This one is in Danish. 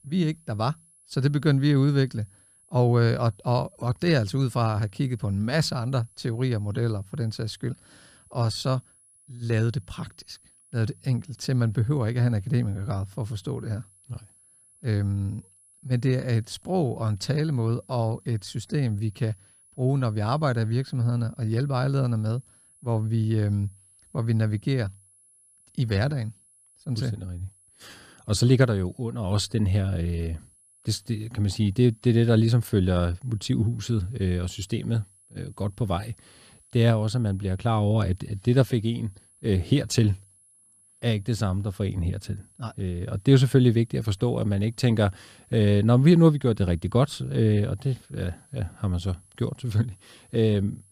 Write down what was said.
vi ikke, der var, så det begyndte vi at udvikle, og, og, og, og det er altså ud fra at have kigget på en masse andre teorier og modeller for den sags skyld, og så lade det praktisk. Det er det enkelt til, man behøver ikke at have en akademikergrad for at forstå det her. Nej. Øhm, men det er et sprog og en talemåde og et system, vi kan bruge, når vi arbejder i virksomhederne og hjælper med, hvor vi, øhm, hvor vi navigerer i hverdagen. Ja, det er Og så ligger der jo under os den her, øh, det kan man sige, det er det, der ligesom følger motivhuset øh, og systemet øh, godt på vej. Det er også, at man bliver klar over, at, at det, der fik en øh, hertil, er ikke det samme, der får en hertil. Nej. Øh, og det er jo selvfølgelig vigtigt at forstå, at man ikke tænker, øh, nå, nu har vi gjort det rigtig godt, øh, og det ja, ja, har man så gjort selvfølgelig. Øh,